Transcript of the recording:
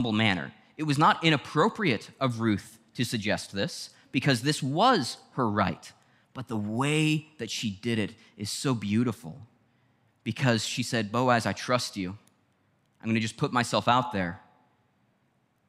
manner. It was not inappropriate of Ruth to suggest this because this was her right. But the way that she did it is so beautiful because she said, Boaz, I trust you. I'm going to just put myself out there